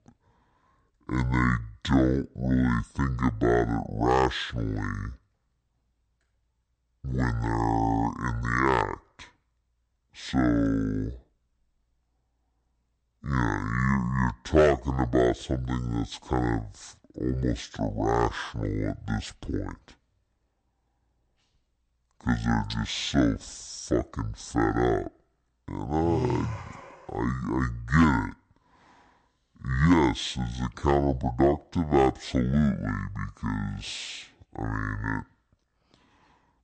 and they don't really think about it rationally when they're in the act. So, you know, you're you're talking about something that's kind of almost irrational at this point because they're just so fucking fed up. And I, I I get it. Yes, is it counterproductive? Absolutely. Because I mean, it